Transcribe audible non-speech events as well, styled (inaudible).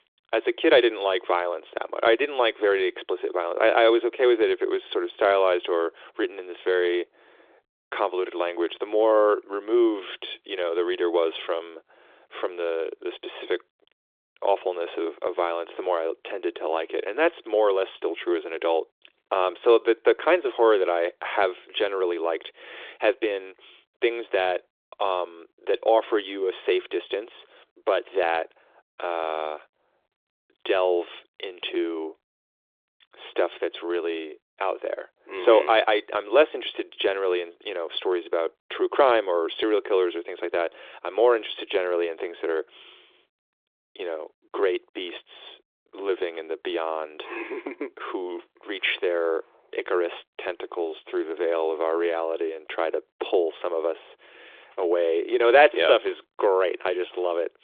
As a kid, I didn't like violence that much. I didn't like very explicit violence. I, I was okay with it if it was sort of stylized or written in this very convoluted language. The more removed, you know, the reader was from from the the specific awfulness of, of violence the more I tended to like it and that's more or less still true as an adult um so the the kinds of horror that I have generally liked have been things that um that offer you a safe distance but that uh delve into stuff that's really out there mm-hmm. so I, I I'm less interested generally in you know stories about true crime or serial killers or things like that I'm more interested generally in things that are, you know, great beasts living in the beyond (laughs) who reach their Icarus tentacles through the veil of our reality and try to pull some of us away. You know, that yeah. stuff is great. I just love it.